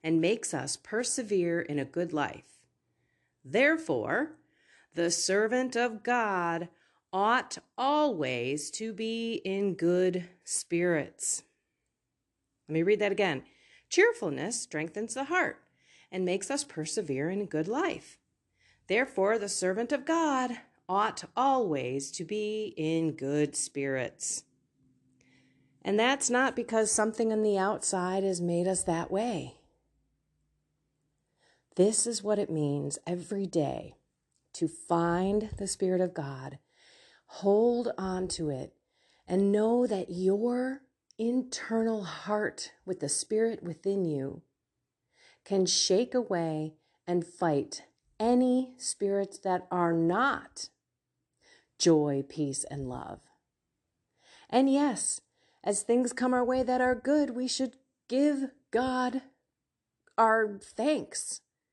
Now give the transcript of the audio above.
and makes us persevere in a good life therefore the servant of god ought always to be in good spirits let me read that again cheerfulness strengthens the heart and makes us persevere in good life therefore the servant of god ought always to be in good spirits and that's not because something on the outside has made us that way this is what it means every day to find the spirit of god hold on to it and know that your internal heart with the spirit within you can shake away and fight any spirits that are not joy, peace, and love. And yes, as things come our way that are good, we should give God our thanks,